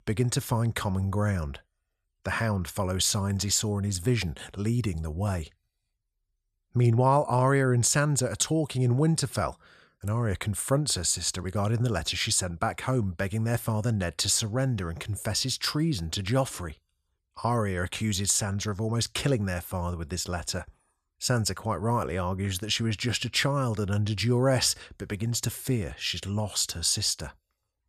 begin to find common ground. The Hound follows signs he saw in his vision, leading the way. Meanwhile, Arya and Sansa are talking in Winterfell. Aria confronts her sister regarding the letter she sent back home, begging their father Ned to surrender and confess his treason to Joffrey. Aria accuses Sansa of almost killing their father with this letter. Sansa quite rightly argues that she was just a child and under duress, but begins to fear she's lost her sister.